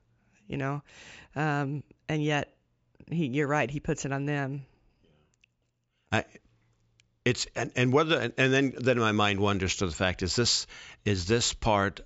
you know. Um, and yet, he, you're right; he puts it on them. I, it's and, and whether and then then my mind wanders to the fact: is this is this part